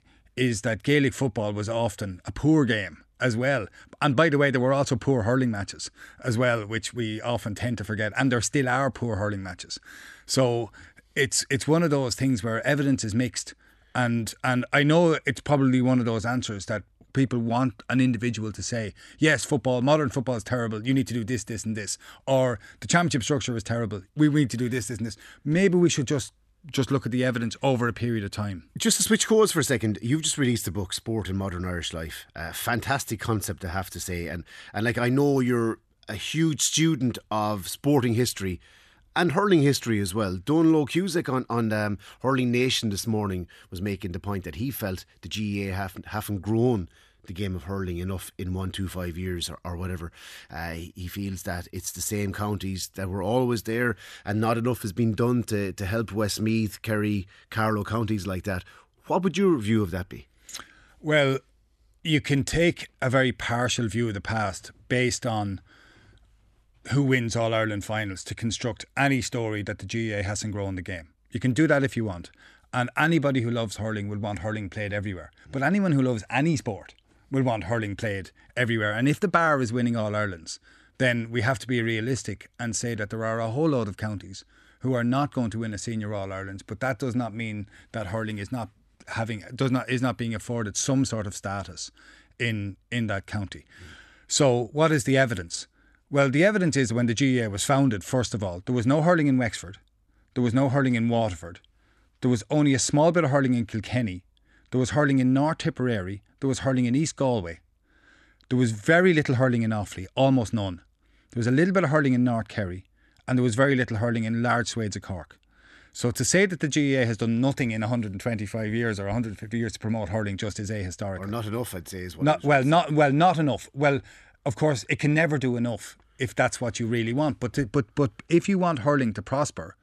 is that Gaelic football was often a poor game as well. And by the way, there were also poor hurling matches as well, which we often tend to forget. And there still are poor hurling matches. So it's it's one of those things where evidence is mixed. And and I know it's probably one of those answers that People want an individual to say, yes, football, modern football is terrible, you need to do this, this and this, or the championship structure is terrible, we need to do this, this, and this. Maybe we should just just look at the evidence over a period of time. Just to switch calls for a second, you've just released the book, Sport in Modern Irish Life. A fantastic concept I have to say. And and like I know you're a huge student of sporting history and hurling history as well. don Cusick on the um, hurling nation this morning was making the point that he felt the gea haven't, haven't grown the game of hurling enough in one, two, five years or, or whatever. Uh, he feels that it's the same counties that were always there and not enough has been done to, to help westmeath, kerry, carlow counties like that. what would your view of that be? well, you can take a very partial view of the past based on who wins All-Ireland finals to construct any story that the GAA hasn't grown the game. You can do that if you want. And anybody who loves hurling would want hurling played everywhere. Mm-hmm. But anyone who loves any sport will want hurling played everywhere. And if the bar is winning All-Irelands, then we have to be realistic and say that there are a whole load of counties who are not going to win a senior All-Irelands, but that does not mean that hurling is not having, does not, is not being afforded some sort of status in, in that county. Mm-hmm. So what is the evidence? Well, the evidence is when the GEA was founded, first of all, there was no hurling in Wexford. There was no hurling in Waterford. There was only a small bit of hurling in Kilkenny. There was hurling in North Tipperary. There was hurling in East Galway. There was very little hurling in Offaly, almost none. There was a little bit of hurling in North Kerry. And there was very little hurling in large swathes of Cork. So to say that the GEA has done nothing in 125 years or 150 years to promote hurling just is ahistorical. Or not enough, I'd say, is what not, I'm well not, well, not enough. Well, of course, it can never do enough. If that's what you really want, but to, but but if you want hurling to prosper,